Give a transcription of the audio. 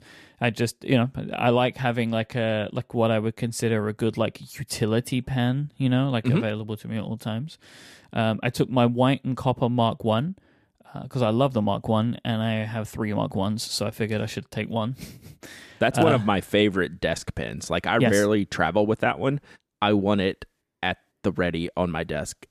I just you know I like having like a like what I would consider a good like utility pen, you know, like mm-hmm. available to me at all times. Um, I took my white and copper Mark One because uh, I love the Mark One, and I have three Mark Ones, so I figured I should take one. That's one uh, of my favorite desk pens. Like I yes. rarely travel with that one. I want it. The ready on my desk.